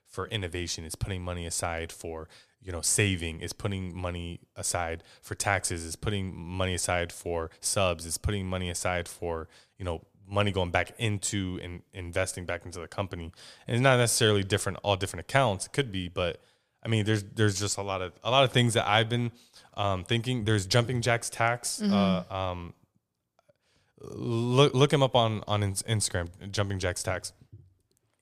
for innovation it's putting money aside for you know saving it's putting money aside for taxes it's putting money aside for subs it's putting money aside for you know money going back into and in, investing back into the company and it's not necessarily different all different accounts it could be but i mean there's there's just a lot of a lot of things that I've been um thinking there's jumping jack's tax mm-hmm. uh um Look, look him up on on Instagram, Jumping Jacks jack Tax.